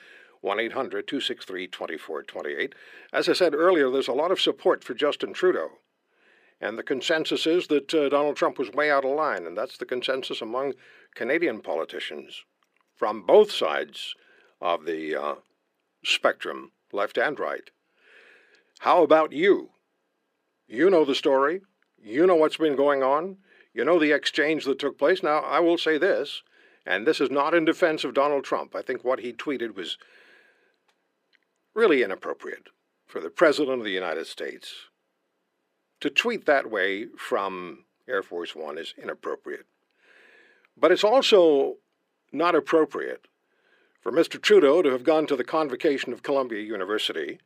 1-800-263-2428 as i said earlier there's a lot of support for justin trudeau and the consensus is that uh, Donald Trump was way out of line. And that's the consensus among Canadian politicians from both sides of the uh, spectrum, left and right. How about you? You know the story. You know what's been going on. You know the exchange that took place. Now, I will say this, and this is not in defense of Donald Trump. I think what he tweeted was really inappropriate for the President of the United States. To tweet that way from Air Force One is inappropriate. But it's also not appropriate for Mr. Trudeau to have gone to the convocation of Columbia University